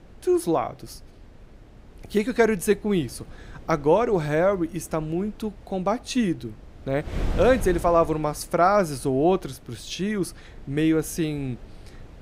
lados. O que, que eu quero dizer com isso? Agora o Harry está muito combatido. Né? Antes ele falava umas frases ou outras para os tios, meio assim,